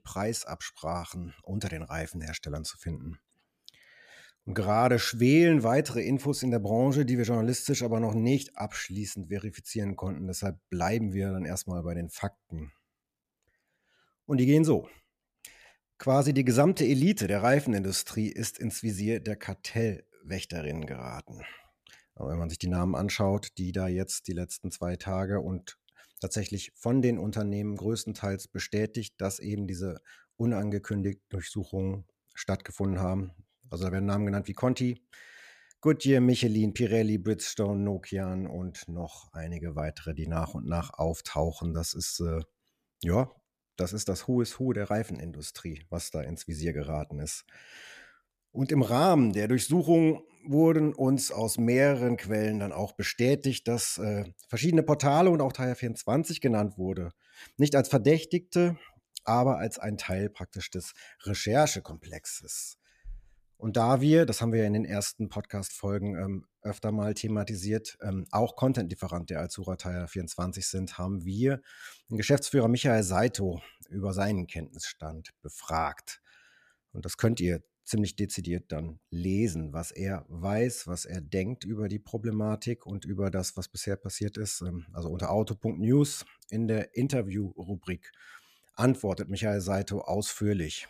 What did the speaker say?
Preisabsprachen unter den Reifenherstellern zu finden. Und gerade schwelen weitere Infos in der Branche, die wir journalistisch aber noch nicht abschließend verifizieren konnten. Deshalb bleiben wir dann erstmal bei den Fakten. Und die gehen so. Quasi die gesamte Elite der Reifenindustrie ist ins Visier der Kartellwächterin geraten. Aber wenn man sich die Namen anschaut, die da jetzt die letzten zwei Tage und tatsächlich von den Unternehmen größtenteils bestätigt, dass eben diese unangekündigt Durchsuchungen stattgefunden haben. Also da werden Namen genannt wie Conti, Goodyear, Michelin, Pirelli, Bridgestone, Nokian und noch einige weitere, die nach und nach auftauchen. Das ist äh, ja, das ist das hohes is Hu der Reifenindustrie, was da ins Visier geraten ist. Und im Rahmen der Durchsuchung Wurden uns aus mehreren Quellen dann auch bestätigt, dass äh, verschiedene Portale und auch Teil 24 genannt wurde. Nicht als Verdächtigte, aber als ein Teil praktisch des Recherchekomplexes. Und da wir, das haben wir ja in den ersten Podcast-Folgen ähm, öfter mal thematisiert, ähm, auch Content-Lieferant der Alsura Teil 24 sind, haben wir den Geschäftsführer Michael Seito über seinen Kenntnisstand befragt. Und das könnt ihr Ziemlich dezidiert dann lesen, was er weiß, was er denkt über die Problematik und über das, was bisher passiert ist. Also unter Auto.news in der Interview-Rubrik antwortet Michael Seito ausführlich